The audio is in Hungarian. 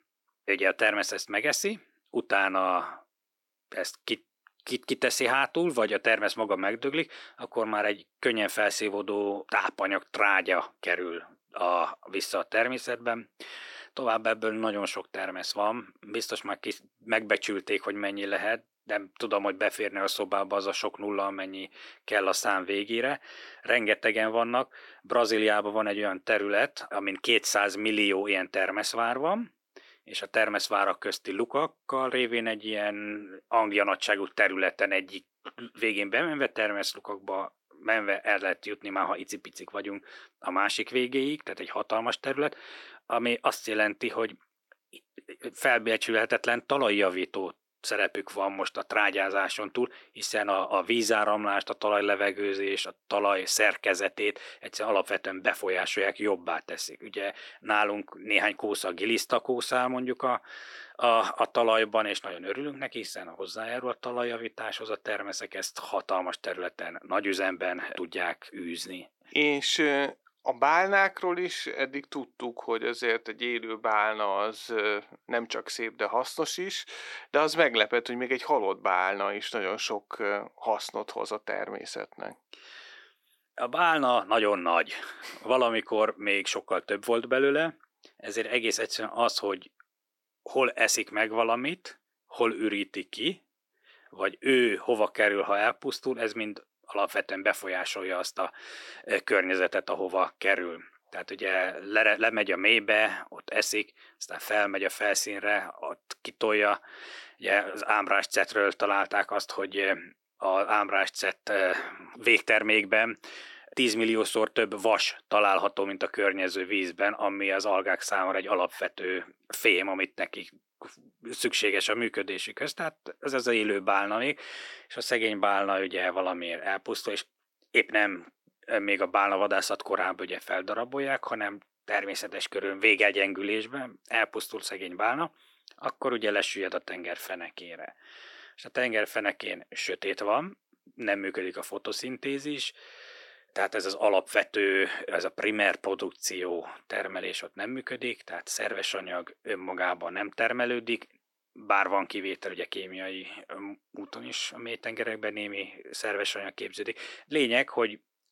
ugye a termesz ezt megeszi, utána ezt kit kiteszi kit hátul, vagy a termesz maga megdöglik, akkor már egy könnyen felszívódó tápanyag trágya kerül a, vissza a természetben. Továbbá ebből nagyon sok termesz van, biztos már kis megbecsülték, hogy mennyi lehet, nem tudom, hogy beférne a szobába az a sok nulla, amennyi kell a szám végére. Rengetegen vannak. Brazíliában van egy olyan terület, amin 200 millió ilyen termeszvár van, és a termeszvárak közti lukakkal révén egy ilyen anglia területen egyik végén bemenve termeszlukakba, menve el lehet jutni már, ha icipicik vagyunk a másik végéig, tehát egy hatalmas terület, ami azt jelenti, hogy felbecsülhetetlen talajjavító szerepük van most a trágyázáson túl, hiszen a vízáramlást, a talajlevegőzés, a talaj szerkezetét egyszerűen alapvetően befolyásolják, jobbá teszik. Ugye nálunk néhány giliszta kószál mondjuk a, a, a talajban, és nagyon örülünk neki, hiszen a hozzájárul a talajjavításhoz a termeszek ezt hatalmas területen, nagy üzemben tudják űzni. És a bálnákról is eddig tudtuk, hogy azért egy élő bálna az nem csak szép, de hasznos is, de az meglepet, hogy még egy halott bálna is nagyon sok hasznot hoz a természetnek. A bálna nagyon nagy. Valamikor még sokkal több volt belőle, ezért egész egyszerűen az, hogy hol eszik meg valamit, hol üríti ki, vagy ő hova kerül, ha elpusztul, ez mind alapvetően befolyásolja azt a környezetet, ahova kerül. Tehát ugye lemegy a mélybe, ott eszik, aztán felmegy a felszínre, ott kitolja. Ugye az ámráscetről találták azt, hogy az ámráscett végtermékben 10 tízmilliószor több vas található, mint a környező vízben, ami az algák számára egy alapvető fém, amit nekik szükséges a működési közt. Tehát ez az a élő bálna még, és a szegény bálna ugye valamiért elpusztul, és épp nem még a bálna vadászat korábban ugye feldarabolják, hanem természetes körül végegyengülésben elpusztul szegény bálna, akkor ugye lesüllyed a tenger fenekére. És a tenger fenekén sötét van, nem működik a fotoszintézis, tehát ez az alapvető, ez a primer produkció termelés ott nem működik, tehát szerves anyag önmagában nem termelődik, bár van kivétel, ugye a kémiai úton is a mélytengerekben némi szerves anyag képződik. Lényeg, hogy